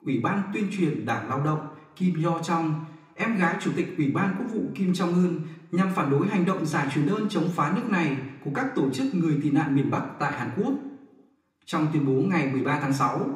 Ủy ban Tuyên truyền Đảng Lao động Kim Yo Chong, em gái Chủ tịch Ủy ban Quốc vụ Kim Jong Un nhằm phản đối hành động giải truyền đơn chống phá nước này của các tổ chức người tị nạn miền Bắc tại Hàn Quốc. Trong tuyên bố ngày 13 tháng 6,